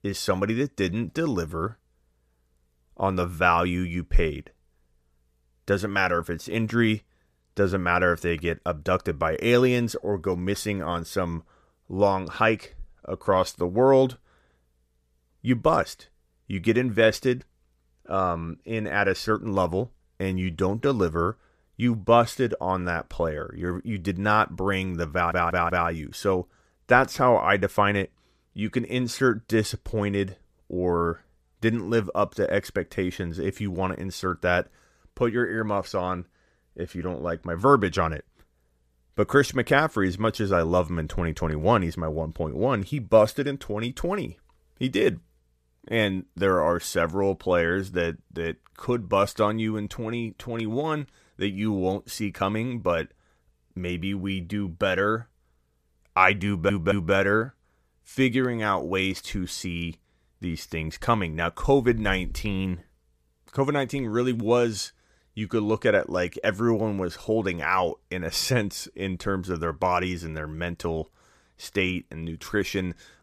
is somebody that didn't deliver on the value you paid. Doesn't matter if it's injury, doesn't matter if they get abducted by aliens or go missing on some long hike across the world you bust you get invested um, in at a certain level and you don't deliver you busted on that player you you did not bring the value so that's how i define it you can insert disappointed or didn't live up to expectations if you want to insert that put your earmuffs on if you don't like my verbiage on it but chris mccaffrey as much as i love him in 2021 he's my 1.1 he busted in 2020 he did and there are several players that that could bust on you in 2021 that you won't see coming but maybe we do better i do better figuring out ways to see these things coming now covid-19 covid-19 really was you could look at it like everyone was holding out, in a sense, in terms of their bodies and their mental state and nutrition.